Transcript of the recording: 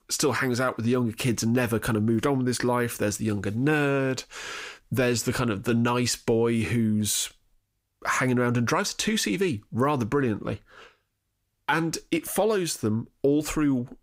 still hangs out with the younger kids and never kind of moved on with his life there's the younger nerd there's the kind of the nice boy who's Hanging around and drives a 2CV rather brilliantly. And it follows them all through